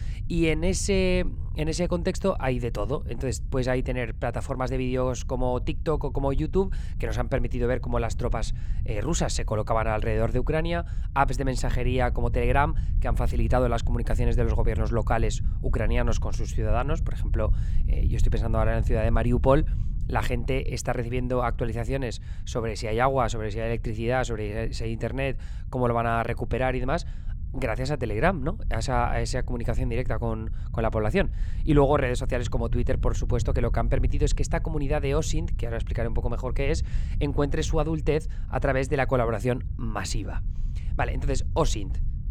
Y en ese, en ese contexto hay de todo. Entonces, pues hay tener plataformas de vídeos como TikTok o como YouTube que nos han permitido ver cómo las tropas eh, rusas se colocaban alrededor de Ucrania, apps de mensajería como Telegram que han facilitado las comunicaciones de los gobiernos locales ucranianos con sus ciudadanos. Por ejemplo, eh, yo estoy pensando ahora en la ciudad de Mariupol. La gente está recibiendo actualizaciones sobre si hay agua, sobre si hay electricidad, sobre si hay internet, cómo lo van a recuperar y demás, gracias a Telegram, ¿no? A esa, a esa comunicación directa con, con la población. Y luego redes sociales como Twitter, por supuesto, que lo que han permitido es que esta comunidad de OSINT, que ahora explicaré un poco mejor qué es, encuentre su adultez a través de la colaboración masiva. Vale, entonces, OSINT,